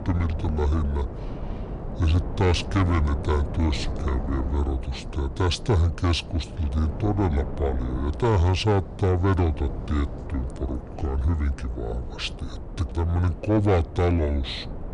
lähinnä, ja sitten taas kevennetään työssäkäyvien verotusta. Ja tästähän keskusteltiin todella paljon, ja tämähän saattaa vedota tiettyyn porukkaan hyvinkin vahvasti. Että kova